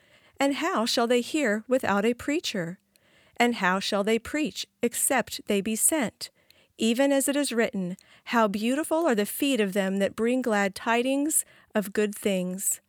And how shall they hear without a preacher? And how shall they preach except they be sent? Even as it is written, How beautiful are the feet of them that bring glad tidings of good things.